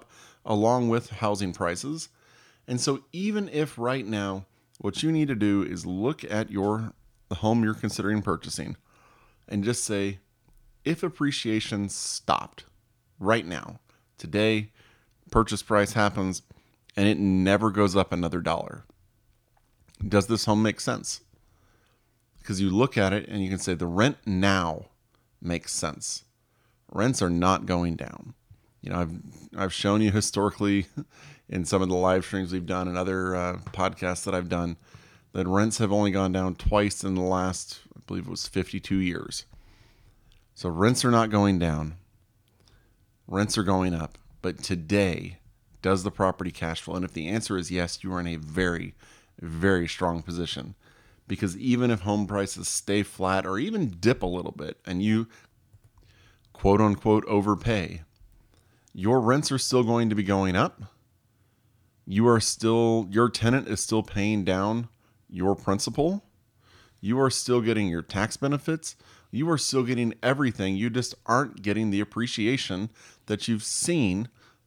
along with housing prices and so even if right now what you need to do is look at your the home you're considering purchasing and just say if appreciation stopped right now today purchase price happens and it never goes up another dollar does this home make sense because you look at it and you can say the rent now makes sense Rents are not going down. You know, I've I've shown you historically in some of the live streams we've done and other uh, podcasts that I've done that rents have only gone down twice in the last, I believe it was 52 years. So rents are not going down. Rents are going up. But today, does the property cash flow? And if the answer is yes, you are in a very, very strong position because even if home prices stay flat or even dip a little bit, and you Quote unquote overpay. Your rents are still going to be going up. You are still, your tenant is still paying down your principal. You are still getting your tax benefits. You are still getting everything. You just aren't getting the appreciation that you've seen